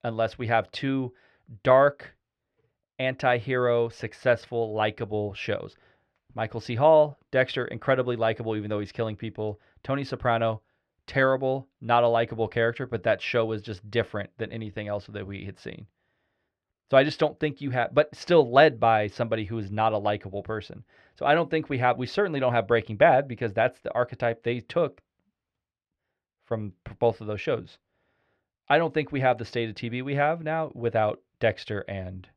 unless we have two dark, anti hero, successful, likable shows. Michael C. Hall, Dexter, incredibly likable, even though he's killing people. Tony Soprano, terrible, not a likable character, but that show was just different than anything else that we had seen so i just don't think you have but still led by somebody who is not a likable person. So i don't think we have we certainly don't have breaking bad because that's the archetype they took from both of those shows. I don't think we have the state of tv we have now without dexter and